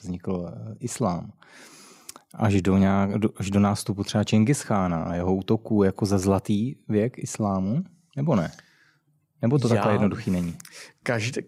islám. Až do, nějak, až do nástupu třeba Genghis a jeho útoků jako za zlatý věk islámu, nebo ne? Nebo to takhle jednoduchý není? Já, každý,